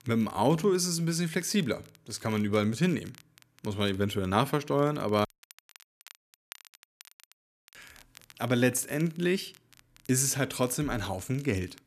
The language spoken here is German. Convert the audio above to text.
Mit dem Auto ist es ein bisschen flexibler. Das kann man überall mit hinnehmen. Muss man eventuell nachversteuern, aber Aber letztendlich ist es halt trotzdem ein Haufen Geld,